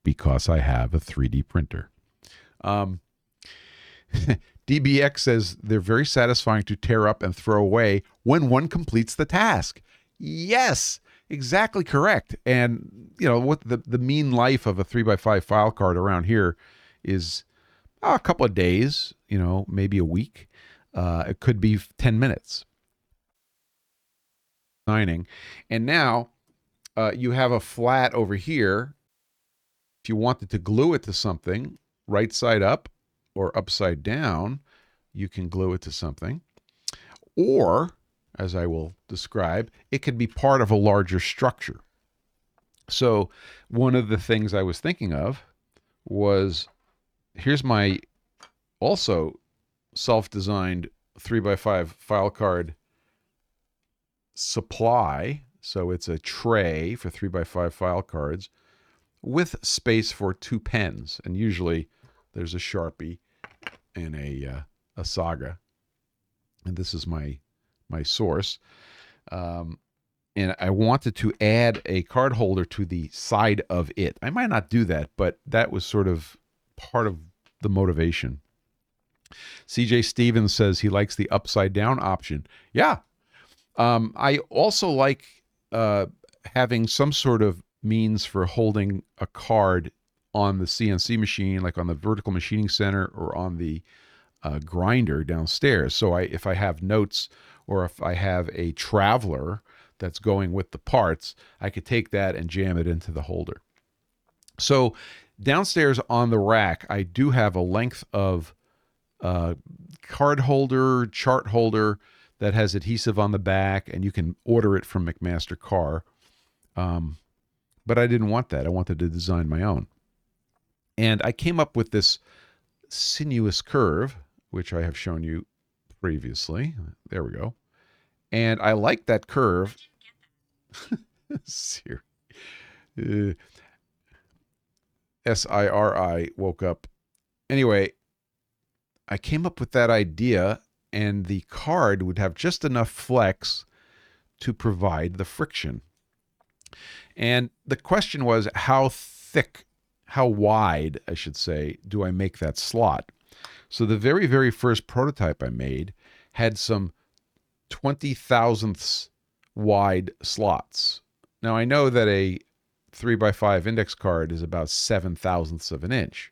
because I have a 3D printer. Um, DBX says, they're very satisfying to tear up and throw away when one completes the task. Yes exactly correct and you know what the the mean life of a 3 by 5 file card around here is oh, a couple of days you know maybe a week uh it could be 10 minutes designing and now uh you have a flat over here you wanted to glue it to something right side up or upside down you can glue it to something or as I will describe, it could be part of a larger structure. So one of the things I was thinking of was here's my also self-designed three x five file card supply so it's a tray for three x five file cards with space for two pens and usually there's a sharpie and a uh, a saga and this is my my source um, and i wanted to add a card holder to the side of it i might not do that but that was sort of part of the motivation cj stevens says he likes the upside down option yeah um, i also like uh, having some sort of means for holding a card on the cnc machine like on the vertical machining center or on the uh, grinder downstairs so i if i have notes or if i have a traveler that's going with the parts i could take that and jam it into the holder so downstairs on the rack i do have a length of uh, card holder chart holder that has adhesive on the back and you can order it from mcmaster car um, but i didn't want that i wanted to design my own and i came up with this sinuous curve which I have shown you previously. There we go. And I like that curve. Siri woke up. Anyway, I came up with that idea, and the card would have just enough flex to provide the friction. And the question was how thick, how wide, I should say, do I make that slot? So the very very first prototype I made had some twenty thousandths wide slots. Now I know that a three x five index card is about seven thousandths of an inch.